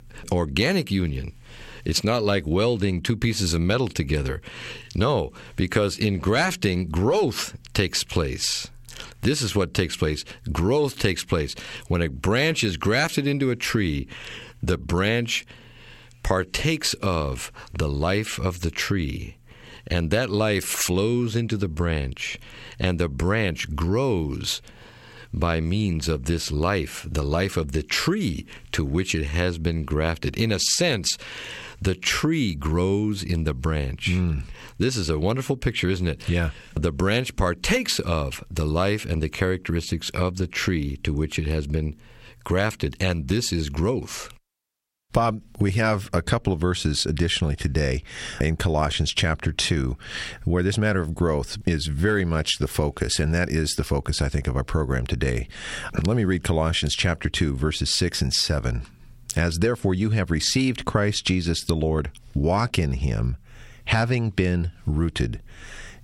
organic union it's not like welding two pieces of metal together no because in grafting growth takes place this is what takes place. Growth takes place. When a branch is grafted into a tree, the branch partakes of the life of the tree. And that life flows into the branch. And the branch grows by means of this life, the life of the tree to which it has been grafted. In a sense, the tree grows in the branch. Mm. This is a wonderful picture, isn't it? Yeah. The branch partakes of the life and the characteristics of the tree to which it has been grafted. And this is growth. Bob, we have a couple of verses additionally today in Colossians chapter 2 where this matter of growth is very much the focus. And that is the focus, I think, of our program today. Let me read Colossians chapter 2, verses 6 and 7. As therefore you have received Christ Jesus the Lord, walk in him. Having been rooted,